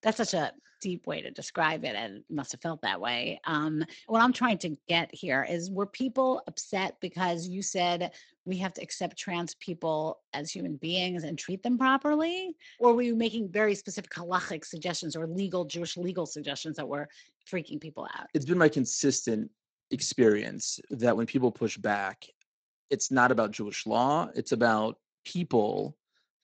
that's such a deep way to describe it and it must have felt that way. Um, what I'm trying to get here is were people upset because you said we have to accept trans people as human beings and treat them properly? Or were you making very specific halachic suggestions or legal Jewish legal suggestions that were freaking people out? It's been my consistent experience that when people push back it's not about jewish law it's about people